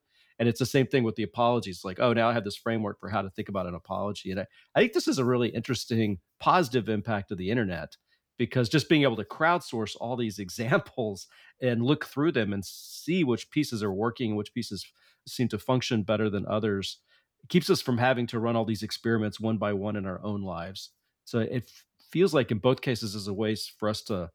And it's the same thing with the apologies it's like, oh, now I have this framework for how to think about an apology. And I, I think this is a really interesting positive impact of the internet because just being able to crowdsource all these examples and look through them and see which pieces are working, which pieces seem to function better than others, keeps us from having to run all these experiments one by one in our own lives. So, if feels like in both cases is a waste for us to